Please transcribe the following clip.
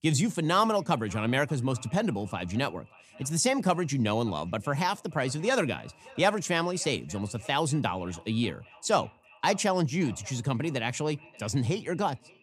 gives you phenomenal coverage on America's most dependable 5G network. It's the same coverage you know and love, but for half the price of the other guys. The average family saves almost $1,000 a year. So... I challenge you to choose a company that actually doesn't hate your guts